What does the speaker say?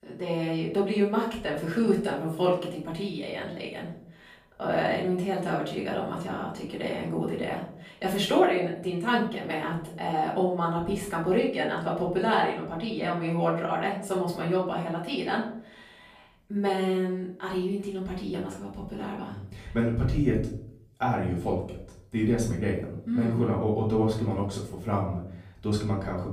det är... Ju, då blir ju makten förskjuten från folket till partiet, egentligen. Och jag är nog inte helt övertygad om att jag tycker det är en god idé. Jag förstår din, din tanke med att eh, om man har piskan på ryggen att vara populär inom partiet, om vi hårdrar det, så måste man jobba hela tiden. Men ja, det är ju inte inom partiet man ska vara populär, va? Men partiet är ju folket. Det är ju det som är grejen. Mm. Människorna, och, och då ska man också få fram... Då ska man kanske...